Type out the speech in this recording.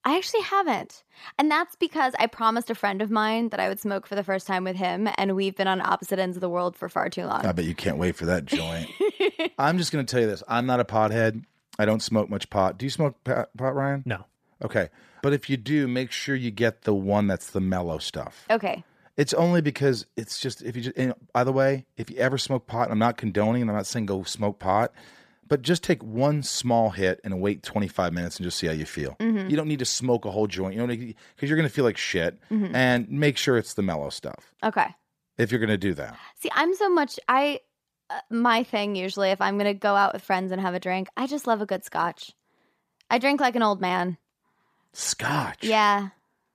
I actually haven't, and that's because I promised a friend of mine that I would smoke for the first time with him, and we've been on opposite ends of the world for far too long. I bet you can't wait for that joint. I'm just gonna tell you this: I'm not a pothead. I don't smoke much pot. Do you smoke pot, Ryan? No. Okay, but if you do, make sure you get the one that's the mellow stuff. Okay. It's only because it's just. If you, just by the way, if you ever smoke pot, I'm not condoning. I'm not saying go smoke pot but just take one small hit and wait 25 minutes and just see how you feel. Mm-hmm. You don't need to smoke a whole joint, you know, cuz you're going to feel like shit. Mm-hmm. And make sure it's the mellow stuff. Okay. If you're going to do that. See, I'm so much I uh, my thing usually if I'm going to go out with friends and have a drink, I just love a good scotch. I drink like an old man. Scotch. Yeah.